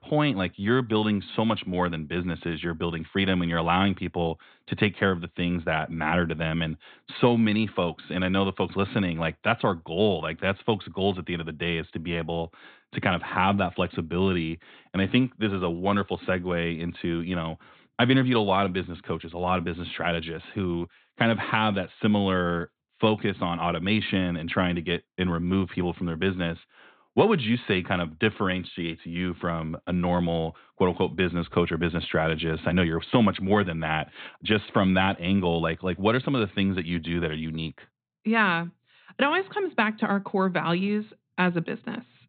point, like you're building so much more than businesses, you're building freedom and you're allowing people to take care of the things that matter to them. And so many folks, and I know the folks listening, like that's our goal. Like that's folks' goals at the end of the day is to be able to kind of have that flexibility. And I think this is a wonderful segue into, you know, i've interviewed a lot of business coaches a lot of business strategists who kind of have that similar focus on automation and trying to get and remove people from their business what would you say kind of differentiates you from a normal quote unquote business coach or business strategist i know you're so much more than that just from that angle like like what are some of the things that you do that are unique yeah it always comes back to our core values as a business